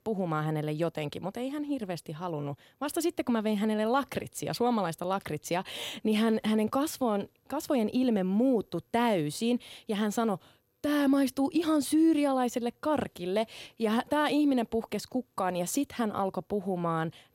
puhumaan hänelle jotenkin, mutta ei hän hirveästi halunnut. Vasta sitten, kun mä vein hänelle lakritsia, suomalaista lakritsia, niin hän, hänen kasvoon, kasvojen ilme muuttui täysin ja hän sanoi, Tämä maistuu ihan syyrialaiselle karkille ja tämä ihminen puhkesi kukkaan ja sitten hän alkoi puhumaan